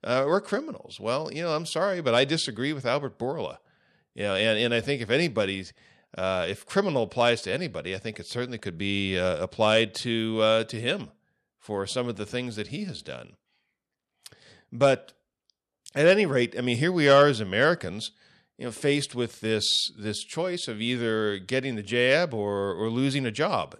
Uh, were criminals? Well, you know, I'm sorry, but I disagree with Albert Borla. You know, and, and I think if anybody's uh, if criminal applies to anybody, I think it certainly could be uh, applied to uh, to him. For some of the things that he has done, but at any rate, I mean, here we are as Americans, you know, faced with this this choice of either getting the jab or, or losing a job,